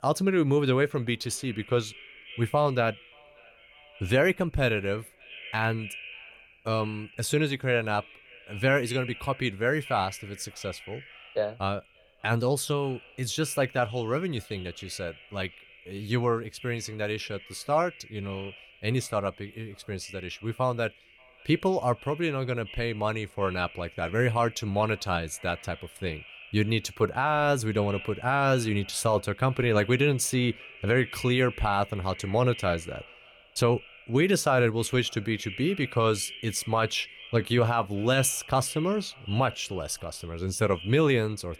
ultimately we moved away from b2c because we found that very competitive and um, as soon as you create an app very, it's going to be copied very fast if it's successful Yeah. Uh, and also it's just like that whole revenue thing that you said like you were experiencing that issue at the start. You know, any startup experiences that issue. We found that people are probably not going to pay money for an app like that. Very hard to monetize that type of thing. You need to put ads. We don't want to put ads. You need to sell it to a company. Like, we didn't see a very clear path on how to monetize that. So, we decided we'll switch to B2B because it's much like you have less customers, much less customers. Instead of millions or